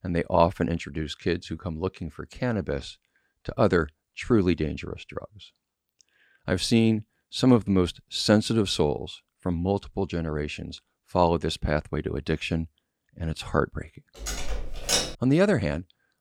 and they often introduce kids who come looking for cannabis to other truly dangerous drugs. I've seen some of the most sensitive souls from multiple generations follow this pathway to addiction, and it's heartbreaking. On the other hand,